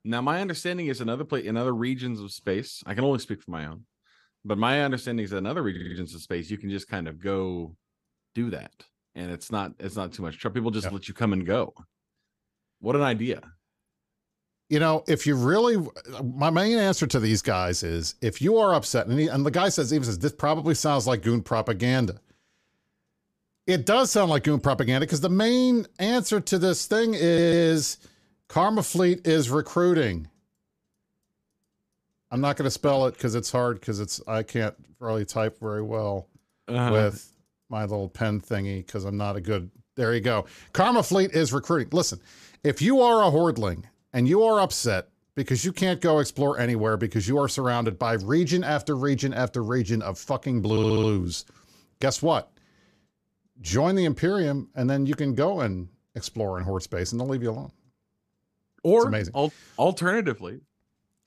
now my understanding is in other place in other regions of space i can only speak for my own but my understanding is that in other regions of space you can just kind of go do that and it's not it's not too much people just yeah. let you come and go what an idea you know if you really my main answer to these guys is if you are upset and, he, and the guy says even says this probably sounds like goon propaganda it does sound like goon propaganda because the main answer to this thing is karma fleet is recruiting i'm not going to spell it because it's hard because it's i can't really type very well uh-huh. with my little pen thingy because I'm not a good there you go. Karma Fleet is recruiting. Listen, if you are a hoardling and you are upset because you can't go explore anywhere because you are surrounded by region after region after region of fucking blues. Guess what? Join the Imperium and then you can go and explore in Horde Space and they'll leave you alone. Or it's amazing. Al- alternatively.